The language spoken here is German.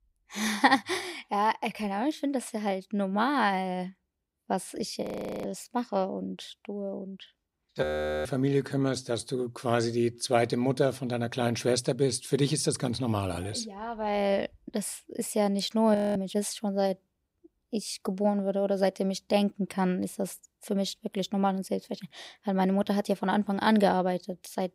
ja, keine Ahnung. Ich finde das ja halt normal, was ich jetzt alles mache und tue und. Dass die Familie kümmerst, dass du quasi die zweite Mutter von deiner kleinen Schwester bist. Für dich ist das ganz normal alles. Ja, weil das ist ja nicht neu für mich. Das ist schon seit ich geboren wurde oder seitdem ich denken kann, ist das für mich wirklich normal und selbstverständlich. Weil meine Mutter hat ja von Anfang an gearbeitet,